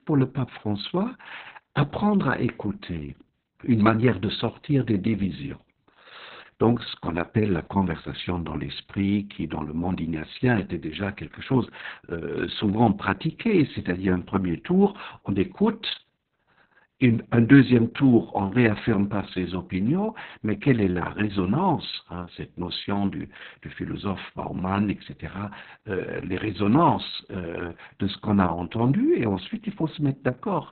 pour le pape François, apprendre à écouter, une manière de sortir des divisions. Donc, ce qu'on appelle la conversation dans l'esprit, qui dans le monde ignatien était déjà quelque chose euh, souvent pratiqué, c'est-à-dire un premier tour, on écoute, une, un deuxième tour, on réaffirme pas ses opinions, mais quelle est la résonance, hein, cette notion du, du philosophe Bauman, etc., euh, les résonances euh, de ce qu'on a entendu, et ensuite, il faut se mettre d'accord,